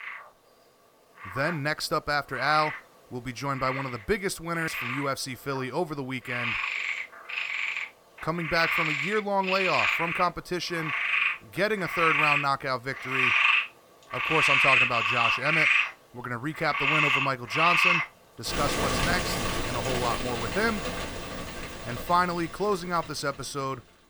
Then, next up after Al, we'll be joined by one of the biggest winners from UFC Philly over the weekend. Coming back from a year long layoff from competition, getting a third round knockout victory. Of course, I'm talking about Josh Emmett. We're going to recap the win over Michael Johnson. Discuss what's next and a whole lot more with him. And finally, closing out this episode,